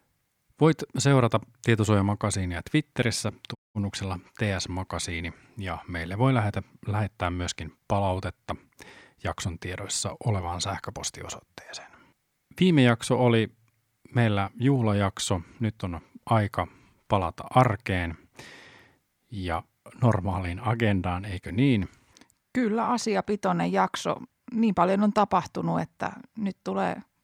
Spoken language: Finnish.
Voit seurata Tietosuojamakasiinia Twitterissä tunnuksella TS Makasiini ja meille voi lähdetä, lähettää myöskin palautetta jakson tiedoissa olevaan sähköpostiosoitteeseen. Viime jakso oli meillä juhlajakso. Nyt on aika palata arkeen ja normaaliin agendaan, eikö niin? Kyllä, asiapitoinen jakso. Niin paljon on tapahtunut, että nyt tulee